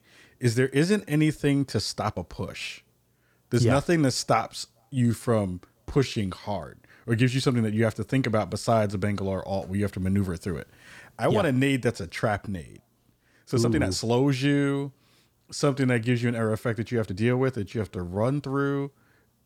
is there isn't anything to stop a push there's yeah. nothing that stops you from pushing hard or gives you something that you have to think about besides a Bangalore alt, where you have to maneuver through it. I yeah. want a nade that's a trap nade, so Ooh. something that slows you, something that gives you an error effect that you have to deal with, that you have to run through, uh,